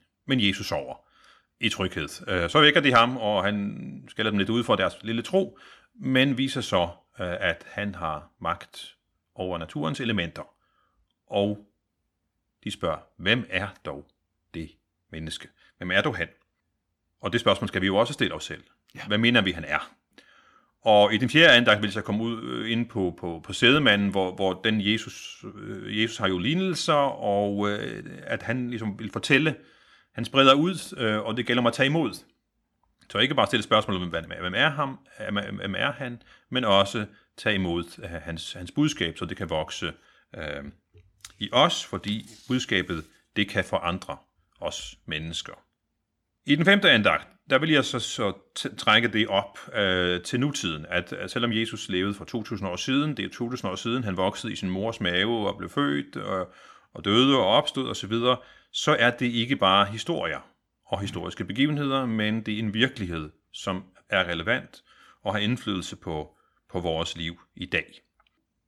men Jesus sover i tryghed. Øh, så vækker de ham, og han skal dem lidt ud for deres lille tro, men viser så at han har magt over naturens elementer. Og de spørger, "Hvem er dog det menneske?" Hvem er du han og det spørgsmål skal vi jo også stille os selv. Ja. Hvad mener vi, han er? Og i den fjerde anden vil jeg så komme ud ind på, på, på sædemanden, hvor, hvor den Jesus, Jesus har jo lignelser, og at han ligesom vil fortælle. Han spreder ud, og det gælder om at tage imod. Så ikke bare stille spørgsmål om, hvem, hvem er han, men også tage imod hans, hans budskab, så det kan vokse øh, i os, fordi budskabet det kan forandre os mennesker. I den femte andagt, der vil jeg så, så t- trække det op øh, til nutiden, at, at selvom Jesus levede for 2000 år siden, det er 2000 år siden, han voksede i sin mors mave og blev født og, og døde og opstod og så så er det ikke bare historier og historiske begivenheder, men det er en virkelighed, som er relevant og har indflydelse på på vores liv i dag.